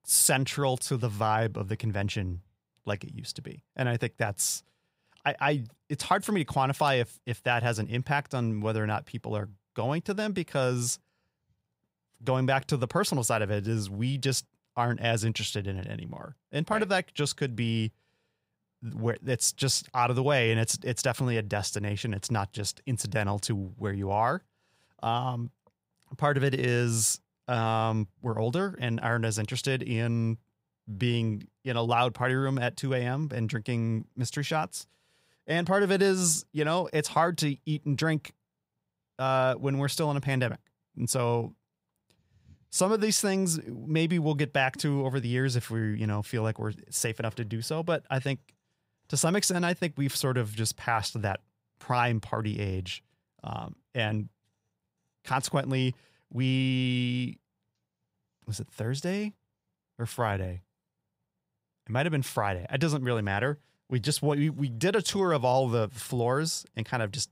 central to the vibe of the convention like it used to be, and I think that's, I, I, it's hard for me to quantify if if that has an impact on whether or not people are going to them because, going back to the personal side of it, is we just. Aren't as interested in it anymore. And part right. of that just could be where it's just out of the way. And it's it's definitely a destination. It's not just incidental to where you are. Um part of it is um we're older and aren't as interested in being in a loud party room at 2 a.m. and drinking mystery shots. And part of it is, you know, it's hard to eat and drink uh when we're still in a pandemic. And so some of these things maybe we'll get back to over the years if we you know feel like we're safe enough to do so. But I think, to some extent, I think we've sort of just passed that prime party age, um, and consequently, we was it Thursday or Friday? It might have been Friday. It doesn't really matter. We just we we did a tour of all the floors and kind of just